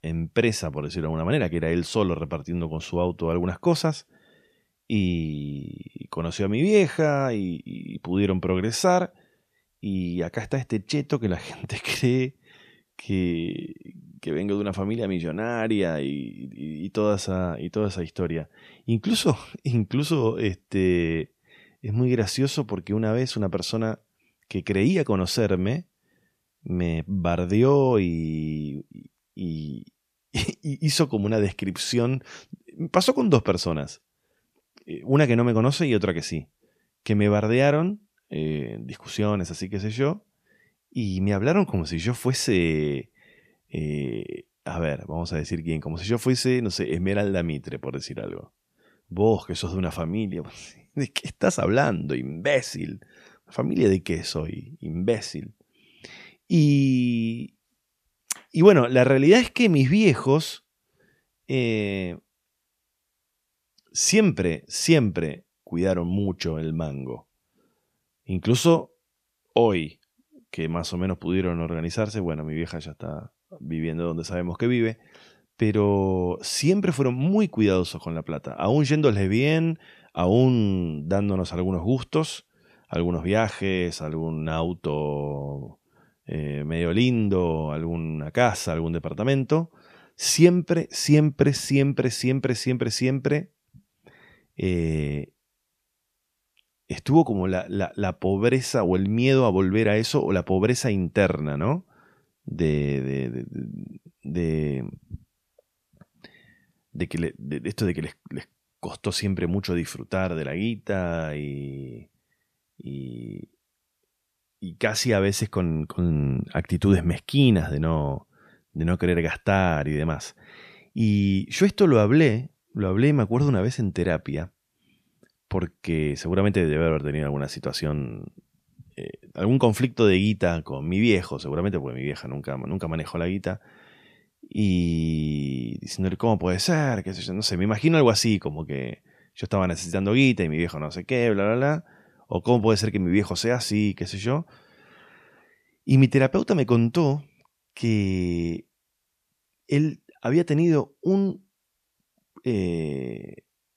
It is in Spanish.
empresa por decirlo de alguna manera que era él solo repartiendo con su auto algunas cosas y conoció a mi vieja y, y pudieron progresar. Y acá está este cheto que la gente cree que, que vengo de una familia millonaria y, y, y, toda, esa, y toda esa historia. Incluso, incluso este, es muy gracioso porque una vez una persona que creía conocerme me bardeó y, y, y hizo como una descripción. Pasó con dos personas. Una que no me conoce y otra que sí. Que me bardearon eh, en discusiones, así que sé yo. Y me hablaron como si yo fuese. Eh, a ver, vamos a decir quién. Como si yo fuese, no sé, Esmeralda Mitre, por decir algo. Vos, que sos de una familia. ¿De qué estás hablando, imbécil? ¿Familia de qué soy? Imbécil. Y. Y bueno, la realidad es que mis viejos. Eh, Siempre, siempre cuidaron mucho el mango. Incluso hoy, que más o menos pudieron organizarse, bueno, mi vieja ya está viviendo donde sabemos que vive, pero siempre fueron muy cuidadosos con la plata. Aún yéndoles bien, aún dándonos algunos gustos, algunos viajes, algún auto eh, medio lindo, alguna casa, algún departamento. Siempre, siempre, siempre, siempre, siempre, siempre. siempre eh, estuvo como la, la, la pobreza o el miedo a volver a eso o la pobreza interna de esto de que les, les costó siempre mucho disfrutar de la guita y, y, y casi a veces con, con actitudes mezquinas de no, de no querer gastar y demás y yo esto lo hablé lo hablé y me acuerdo una vez en terapia, porque seguramente debe haber tenido alguna situación, eh, algún conflicto de guita con mi viejo, seguramente, porque mi vieja nunca, nunca manejó la guita, y diciéndole cómo puede ser, qué sé yo, no sé, me imagino algo así, como que yo estaba necesitando guita y mi viejo no sé qué, bla, bla, bla, bla. o cómo puede ser que mi viejo sea así, qué sé yo. Y mi terapeuta me contó que él había tenido un... Eh,